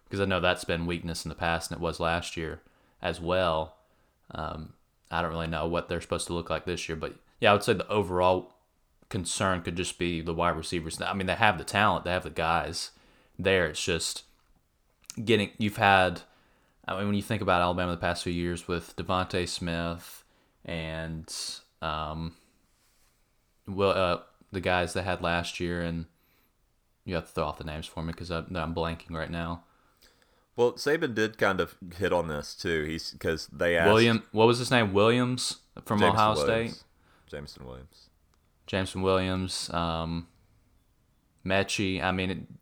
because I know that's been weakness in the past and it was last year as well. Um, I don't really know what they're supposed to look like this year, but yeah, I would say the overall concern could just be the wide receivers. I mean, they have the talent, they have the guys there. It's just getting, you've had. I mean, when you think about Alabama the past few years, with Devonte Smith and um, well, uh, the guys they had last year, and you have to throw off the names for me because I'm blanking right now. Well, Saban did kind of hit on this too. He's because they asked William. What was his name? Williams from Jameson Ohio Williams. State. Jameson Williams. Jameson Williams. Jameson Williams. Um, Mechie. I mean, it,